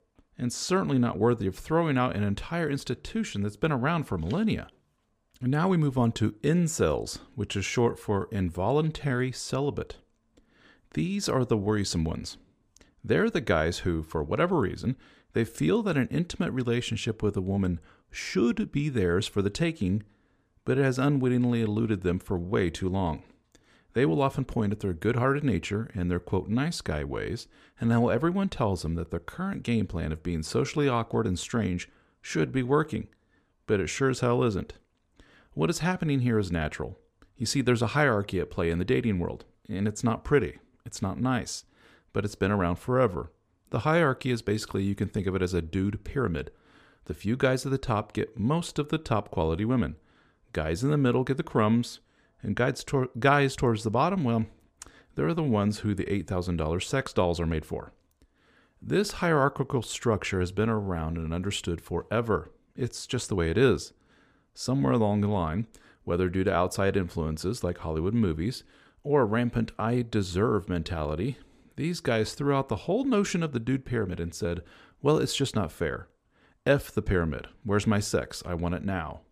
and certainly not worthy of throwing out an entire institution that's been around for millennia. And now we move on to incels, which is short for involuntary celibate. These are the worrisome ones. They're the guys who for whatever reason, they feel that an intimate relationship with a woman should be theirs for the taking, but it has unwittingly eluded them for way too long. They will often point at their good hearted nature and their quote nice guy ways, and how everyone tells them that their current game plan of being socially awkward and strange should be working. But it sure as hell isn't. What is happening here is natural. You see, there's a hierarchy at play in the dating world, and it's not pretty, it's not nice, but it's been around forever. The hierarchy is basically you can think of it as a dude pyramid. The few guys at the top get most of the top quality women, guys in the middle get the crumbs. And guides to- guys towards the bottom, well, they're the ones who the $8,000 sex dolls are made for. This hierarchical structure has been around and understood forever. It's just the way it is. Somewhere along the line, whether due to outside influences like Hollywood movies or a rampant I deserve mentality, these guys threw out the whole notion of the dude pyramid and said, well, it's just not fair. F the pyramid. Where's my sex? I want it now.